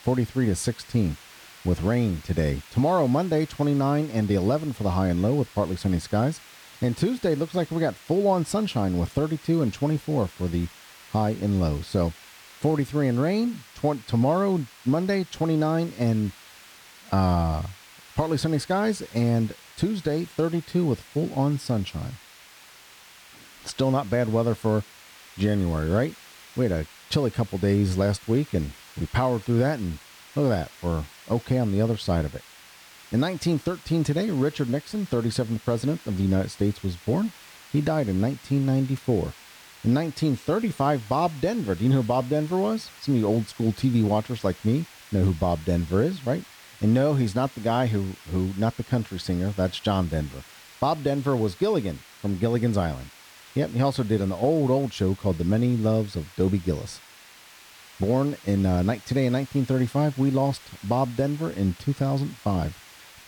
43 to 16 with rain today tomorrow monday 29 and 11 for the high and low with partly sunny skies and tuesday looks like we got full-on sunshine with 32 and 24 for the high and low so 43 and rain tw- tomorrow monday 29 and uh partly sunny skies and tuesday 32 with full-on sunshine still not bad weather for january right we had a chilly couple days last week and we powered through that, and look at that. We're okay on the other side of it. In 1913, today, Richard Nixon, 37th President of the United States, was born. He died in 1994. In 1935, Bob Denver. Do you know who Bob Denver was? Some of you old school TV watchers like me know who Bob Denver is, right? And no, he's not the guy who, who not the country singer. That's John Denver. Bob Denver was Gilligan from Gilligan's Island. Yep, he also did an old, old show called The Many Loves of Dobie Gillis. Born in, uh, today in 1935, we lost Bob Denver in 2005.